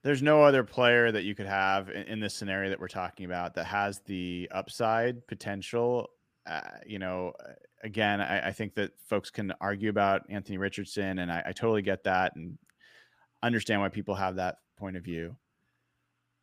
there's no other player that you could have in, in this scenario that we're talking about that has the upside potential. Uh, you know, again, I, I think that folks can argue about Anthony Richardson, and I, I totally get that and understand why people have that point of view.